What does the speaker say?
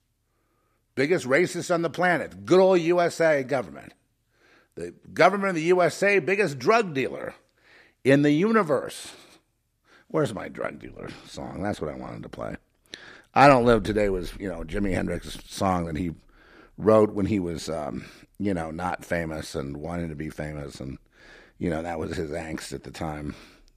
Biggest racist on the planet, good old USA government. The government of the USA, biggest drug dealer in the universe. Where's my drug dealer song? That's what I wanted to play. I don't live today was, you know, Jimi Hendrix's song that he wrote when he was um, you know, not famous and wanting to be famous and you know, that was his angst at the time.